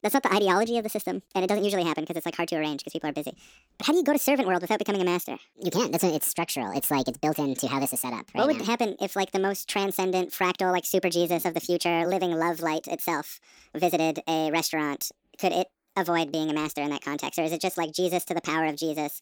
that's not the ideology of the system and it doesn't usually happen because it's like hard to arrange because people are busy. but how do you go to servant world without becoming a master? You can that's when it's structural. it's like it's built into how this is set up right what would now. happen if like the most transcendent fractal like super Jesus of the future, living love light itself, Visited a restaurant, could it avoid being a master in that context? Or is it just like Jesus to the power of Jesus